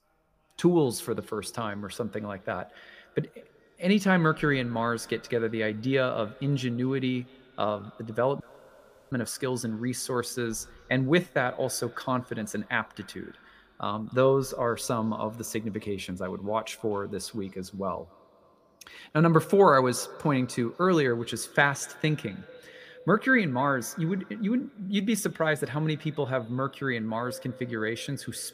tools for the first time or something like that. But anytime Mercury and Mars get together, the idea of ingenuity, of the development of skills and resources, and with that also confidence and aptitude. Um, those are some of the significations I would watch for this week as well. Now, number four, I was pointing to earlier, which is fast thinking. Mercury and Mars. You would you would you'd be surprised at how many people have Mercury and Mars configurations who